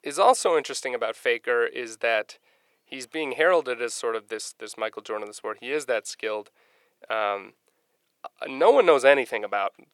is also interesting about Faker is that he's being heralded as sort of this this Michael Jordan of the sport. He is that skilled. Um, no one knows anything about